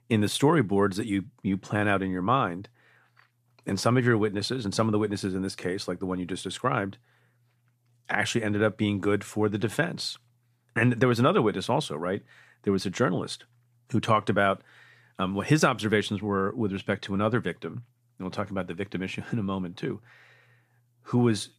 in the storyboards that you, you plan out in your mind. And some of your witnesses and some of the witnesses in this case, like the one you just described, actually ended up being good for the defense. And there was another witness also, right? There was a journalist who talked about um, what his observations were with respect to another victim. And we'll talk about the victim issue in a moment too who was,